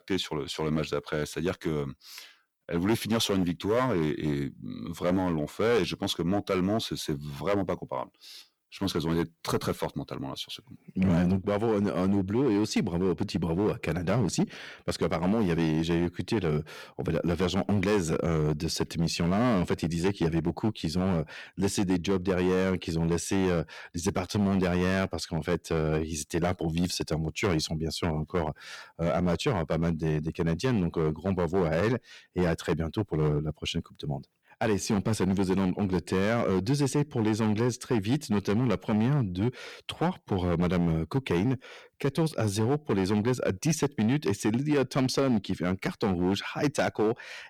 sur le sur le match d'après. C'est-à-dire que elle voulait finir sur une victoire et, et vraiment elle l'ont fait. Et je pense que mentalement, c'est, c'est vraiment pas comparable. Je pense qu'elles ont été très très fortes mentalement là sur ce coup. Ouais, donc bravo à, à nos bleus et aussi bravo petit bravo à Canada aussi parce qu'apparemment il y avait j'ai écouté le, la, la version anglaise euh, de cette mission-là, en fait, il disait qu'il y avait beaucoup qui ont euh, laissé des jobs derrière, qu'ils ont laissé des euh, appartements derrière parce qu'en fait, euh, ils étaient là pour vivre cette aventure, ils sont bien sûr encore euh, amateurs, hein, pas mal des des canadiennes, donc euh, grand bravo à elles et à très bientôt pour le, la prochaine Coupe du monde. Allez, si on passe à Nouvelle-Zélande Angleterre, euh, deux essais pour les Anglaises très vite, notamment la première de trois pour euh, madame euh, Cocaine, 14 à 0 pour les Anglaises à 17 minutes et c'est Lydia Thompson qui fait un carton rouge, high tackle